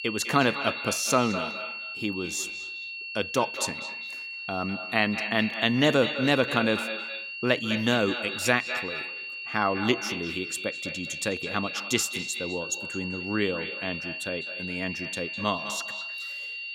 it was kind of a persona he was adopting um, and, and, and never, never kind of let you know exactly how literally he expected you to take it, how much distance there was between the real Andrew Tate and the Andrew Tate mask